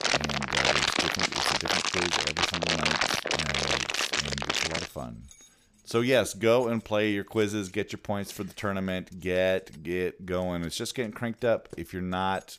and uh, there's different it's a different quiz every single night uh, and it's a lot of fun so yes go and play your quizzes get your points for the tournament get get going it's just getting cranked up if you're not